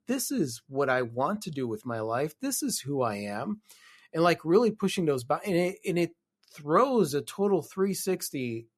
this is what i want to do with my life this is who i am and like really pushing those bi- and it and it throws a total 360